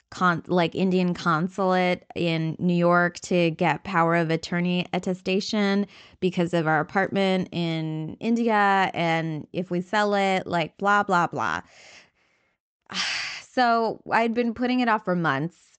con- like indian consulate in new york to get power of attorney attestation because of our apartment in india and if we sell it like blah blah blah so i'd been putting it off for months